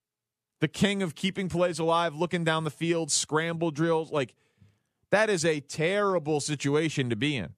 The king of keeping plays alive, looking down the field, scramble drills, like that is a terrible situation to be in.